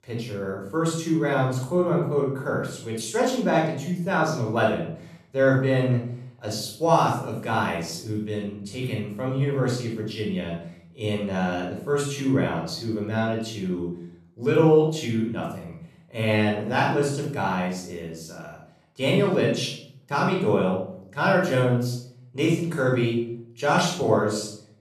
pitcher first two rounds, quote unquote curse, which stretching back to 2011, there have been a swath of guys who've been taken from the University of Virginia in uh, the first two rounds who've amounted to little to nothing. And that list of guys is uh, Daniel Lynch, Tommy Doyle, Connor Jones, Nathan Kirby, Josh Spores,